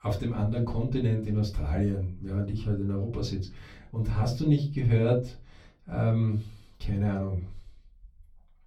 auf dem anderen Kontinent in Australien, während ich heute in Europa sitze und hast du nicht gehört ähm, keine Ahnung